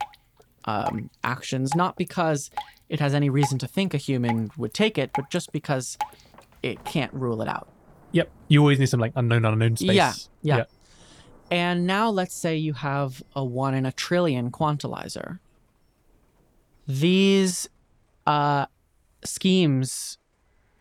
um, actions, not because it has any reason to think a human would take it, but just because it can't rule it out. Yep. You always need some like unknown unknown space. Yeah. Yeah. yeah. And now let's say you have a one in a trillion quantilizer. These uh schemes